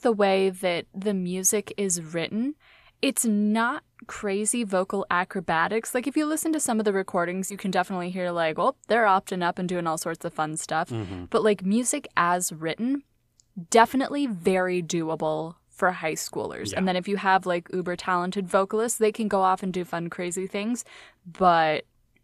the way that the music is written it's not Crazy vocal acrobatics. Like, if you listen to some of the recordings, you can definitely hear, like, well, oh, they're opting up and doing all sorts of fun stuff. Mm-hmm. But, like, music as written, definitely very doable for high schoolers. Yeah. And then, if you have like uber talented vocalists, they can go off and do fun, crazy things, but